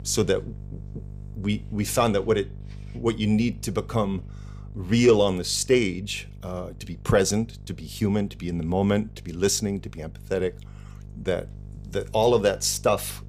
so that we we found that what it what you need to become real on the stage uh, to be present to be human to be in the moment to be listening to be empathetic that that all of that stuff